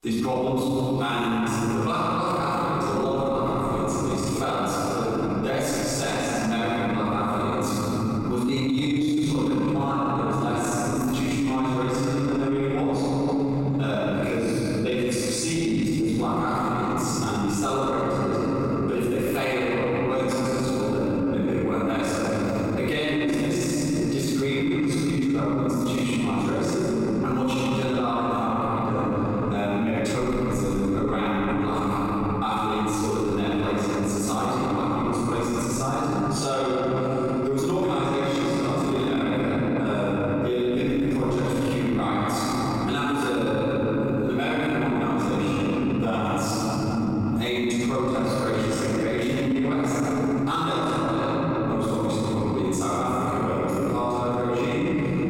these problems, and the black athletes, or a lot of black athletes at least, felt that their success as American black athletes was being used to sort of imply that there was less institutionalized racism than there really was, um, because they could succeed as black athletes and be celebrated, but if they failed or weren't successful, then maybe they weren't there. So. Again, there was this disagreement or dispute about institutionalized racism and what should be done about it and how it could be done, um, and maybe tokenism around black athletes, sort of in their place in society and black people's place in society. So, there was an organization started in America, um, the Olympic Project for Human Rights, and that was a an American organization that aimed to protest racial segregation in the U.S. and elsewhere. Most obviously, probably in South Africa, where there was the apartheid regime,